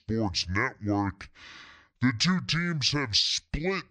Network. The two teams have split